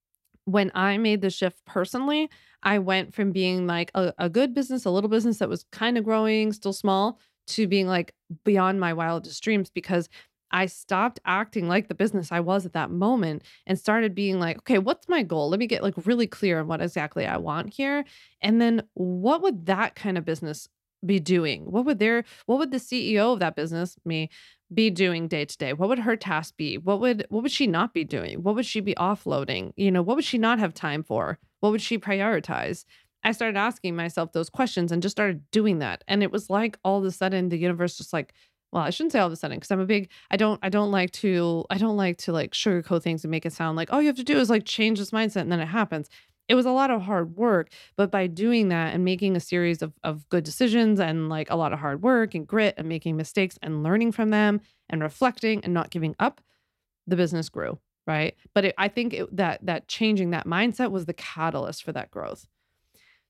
When I made the shift personally, I went from being like a, a good business, a little business that was kind of growing, still small, to being like beyond my wildest dreams because. I stopped acting like the business I was at that moment and started being like, okay, what's my goal? Let me get like really clear on what exactly I want here. And then what would that kind of business be doing? What would their what would the CEO of that business, me, be doing day to day? What would her task be? What would what would she not be doing? What would she be offloading? You know, what would she not have time for? What would she prioritize? I started asking myself those questions and just started doing that. And it was like all of a sudden the universe was just like well, I shouldn't say all of a sudden because I'm a big. I don't. I don't like to. I don't like to like sugarcoat things and make it sound like all you have to do is like change this mindset and then it happens. It was a lot of hard work, but by doing that and making a series of of good decisions and like a lot of hard work and grit and making mistakes and learning from them and reflecting and not giving up, the business grew. Right, but it, I think it, that that changing that mindset was the catalyst for that growth.